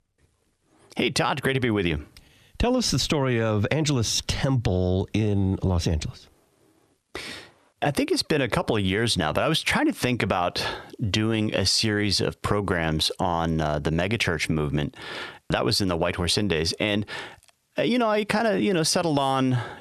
Hey, Todd. Great to be with you. Tell us the story of Angelus Temple in Los Angeles. I think it's been a couple of years now, but I was trying to think about doing a series of programs on uh, the megachurch movement. That was in the White Horse Inn days. And, you know, I kind of, you know, settled on